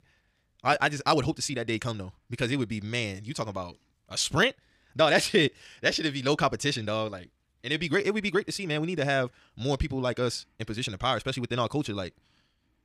I, I just, I would hope to see that day come though, because it would be man. You talking about a sprint, dog? That shit, that shouldn't be low competition, dog. Like, and it'd be great. It would be great to see, man. We need to have more people like us. In position of power, especially within our culture, like